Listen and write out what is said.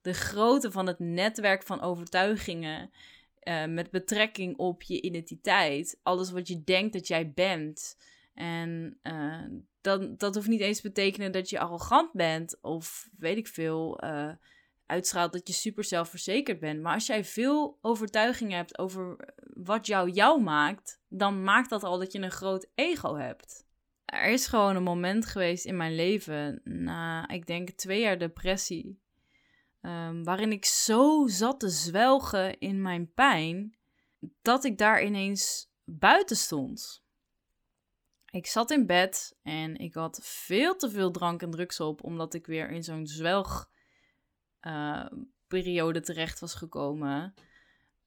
de grootte van het netwerk van overtuigingen uh, met betrekking op je identiteit. Alles wat je denkt dat jij bent. En uh, dat, dat hoeft niet eens te betekenen dat je arrogant bent of weet ik veel uh, Uitstraalt dat je super zelfverzekerd bent. Maar als jij veel overtuiging hebt. Over wat jou jou maakt. Dan maakt dat al dat je een groot ego hebt. Er is gewoon een moment geweest. In mijn leven. Na ik denk twee jaar depressie. Um, waarin ik zo zat te zwelgen. In mijn pijn. Dat ik daar ineens buiten stond. Ik zat in bed. En ik had veel te veel drank en drugs op. Omdat ik weer in zo'n zwelg. Uh, periode terecht was gekomen.